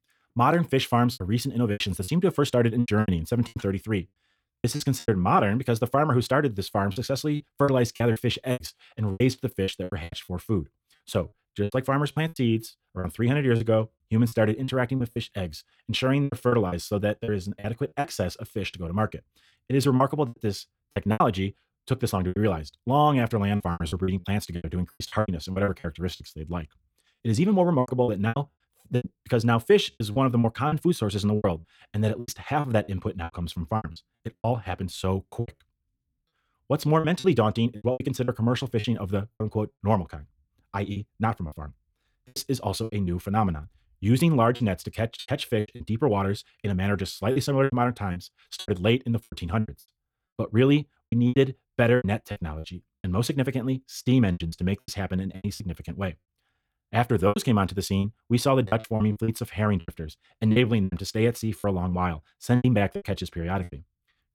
Modern fish farms are recent innovations that seem to have first started in Germany in 1733. This is considered modern because the farmer who started this farm successfully fertilized, gathered fish eggs and raised the fish that were hatched for food. So, just like farmers plant seeds, around 300 years ago, humans started interacting with fish eggs, ensuring they're fertilized so that there is an adequate excess of fish to go to market. It is remarkable that this technology took this long to be realized. Long after land farmers were breeding plants together to increased hardiness and in whatever characteristics they'd like. It is even more remarkable that now that because now fish is one of the more common food sources in the world, and that at least half of that input now comes from farms. It all happened so quick. What's more mentally daunting is what we consider commercial fishing of the quote unquote normal kind, i.e., not from a farm. This is also a new phenomenon. Using large nets to catch, to catch fish in deeper waters in a manner just slightly similar to modern times started late in the 1400s. But really, we needed better net technology, and most significantly, steam engines to make this happen in any significant way. After those came onto the scene, we saw the Dutch forming fleets of herring drifters. Enabling them to stay at sea for a long while, sending back their catches periodically.